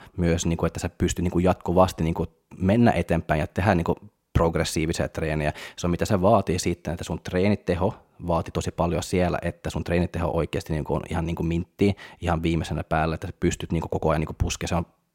myös, niin kuin, että sä pystyt niin kuin jatkuvasti niin kuin mennä eteenpäin ja tehdä niin kuin progressiivisia treeniä. Se on mitä se vaatii sitten, että sun treeniteho vaatii tosi paljon siellä, että sun treeniteho oikeasti niin kuin on ihan niin kuin minttiin ihan viimeisenä päällä, että sä pystyt niin kuin koko ajan niin puskemaan